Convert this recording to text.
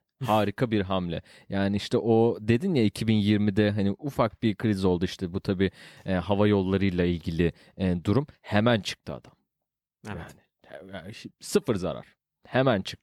harika bir hamle yani işte o dedin ya 2020'de hani ufak bir kriz oldu işte bu tabi e, hava yollarıyla ilgili e, durum hemen çıktı adam evet. yani, yani sıfır zarar hemen